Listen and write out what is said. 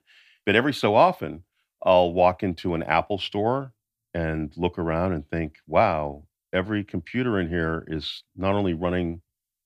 But every so often, I'll walk into an Apple store and look around and think, wow, every computer in here is not only running